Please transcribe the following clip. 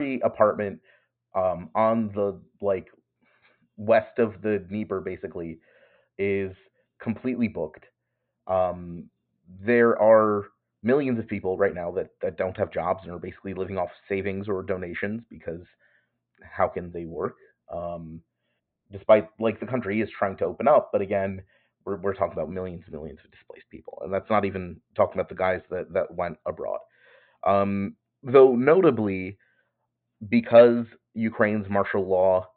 apartment um, on the like. West of the Dnieper, basically, is completely booked. Um, there are millions of people right now that, that don't have jobs and are basically living off savings or donations because how can they work? Um, despite, like, the country is trying to open up, but again, we're, we're talking about millions and millions of displaced people. And that's not even talking about the guys that, that went abroad. Um, though, notably, because Ukraine's martial law,